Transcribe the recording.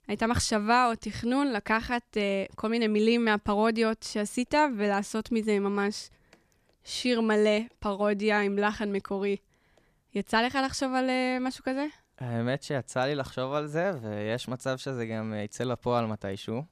הייתה מחשבה או תכנון לקחת uh, כל מיני מילים מהפרודיות שעשית ולעשות מזה ממש שיר מלא, פרודיה עם לחן מקורי, יצא לך לחשוב על uh, משהו כזה? האמת שיצא לי לחשוב על זה, ויש מצב שזה גם יצא לפועל מתישהו.